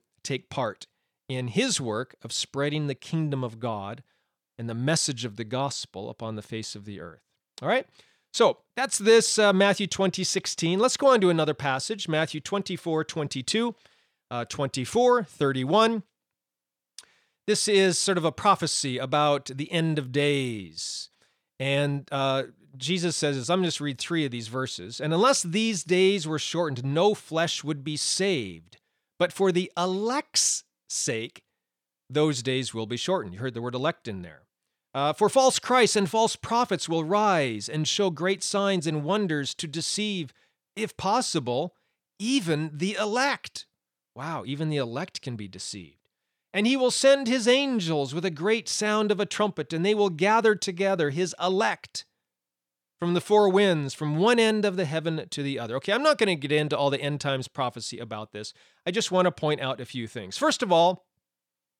take part in His work of spreading the kingdom of God and the message of the gospel upon the face of the earth. All right? So that's this, uh, Matthew 20:16. Let's go on to another passage, Matthew 24 22. Uh, 24, 31. This is sort of a prophecy about the end of days. And uh, Jesus says, I'm just to read three of these verses. And unless these days were shortened, no flesh would be saved. But for the elect's sake, those days will be shortened. You heard the word elect in there. Uh, for false Christs and false prophets will rise and show great signs and wonders to deceive, if possible, even the elect. Wow, even the elect can be deceived. And he will send his angels with a great sound of a trumpet, and they will gather together his elect from the four winds, from one end of the heaven to the other. Okay, I'm not going to get into all the end times prophecy about this. I just want to point out a few things. First of all,